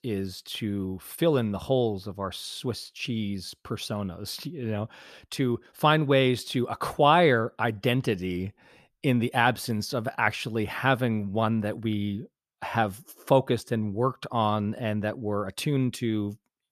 is to fill in the holes of our swiss cheese personas you know to find ways to acquire identity in the absence of actually having one that we have focused and worked on and that we're attuned to